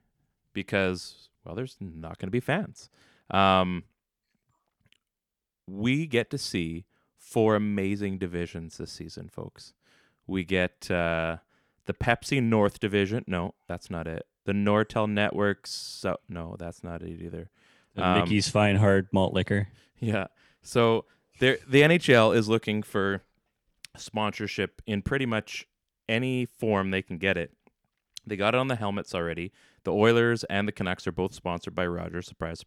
because, well, there's not going to be fans. Um, we get to see four amazing divisions this season, folks. We get, uh, the Pepsi North Division. No, that's not it. The Nortel Networks. So, no, that's not it either. Um, Mickey's Fine Hard Malt Liquor. Yeah. So the NHL is looking for sponsorship in pretty much any form they can get it. They got it on the helmets already. The Oilers and the Canucks are both sponsored by Rogers. Surprise,